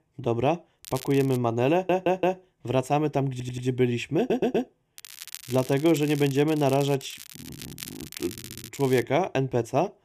Dobra, pakujemy manele, wracamy tam gdzie byliśmy, dlatego że nie będziemy narażać człowieka, NPC